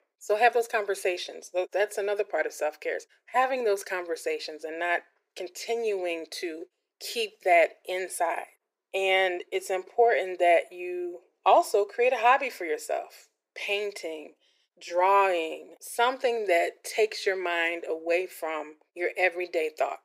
So have those conversations. That's another part of self care, having those conversations and not continuing to keep that inside. And it's important that you. Also, create a hobby for yourself, painting, drawing, something that takes your mind away from your everyday